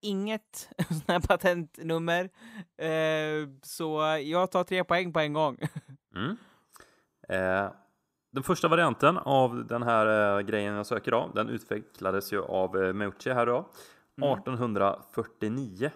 inget här patentnummer. Uh, Så so, uh, jag tar tre poäng på en gång. mm. uh, den första varianten av den här uh, grejen jag söker av, den utvecklades ju av uh, Mochi här då mm. 1849,